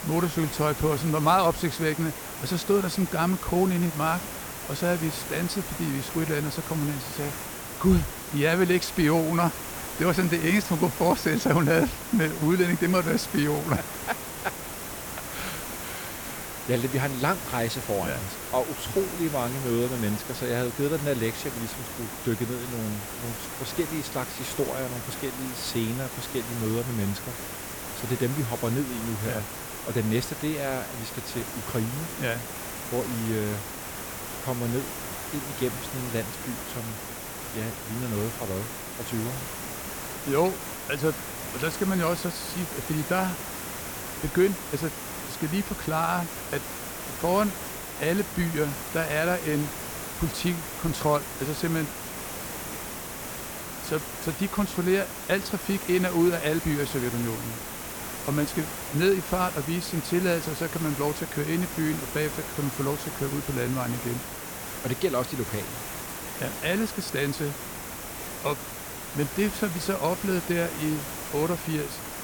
motorcykeltøj på, og sådan var meget opsigtsvækkende. Og så stod der sådan en gammel kone ind i et mark, og så havde vi stanset, fordi vi skulle et eller andet, og så kom hun ind og sagde, Gud, jeg vil ikke spioner. Det var sådan det eneste, hun kunne forestille sig, hun havde med udlænding, det måtte være spioner. Ja, vi har en lang rejse foran ja. os, og utrolig mange møder med mennesker, så jeg havde jo givet dig den her lektie, at vi ligesom skulle dykke ned i nogle, nogle forskellige slags historier, nogle forskellige scener, forskellige møder med mennesker. Så det er dem, vi hopper ned i nu her. Ja. Og den næste, det er, at vi skal til Ukraine, ja. hvor I øh, kommer ned ind igennem sådan en landsby, som ja, ligner noget fra hvad? Fra 20'erne? Jo, altså, og der skal man jo også sige, fordi der begyndt, altså jeg skal lige forklare, at foran alle byer, der er der en politikontrol, altså simpelthen, så, så, de kontrollerer al trafik ind og ud af alle byer i Sovjetunionen. Og man skal ned i fart og vise sin tilladelse, og så kan man have lov til at køre ind i byen, og bagefter kan man få lov til at køre ud på landvejen igen. Og det gælder også de lokale? Ja, alle skal stanse. men det, som vi så oplevede der i 88,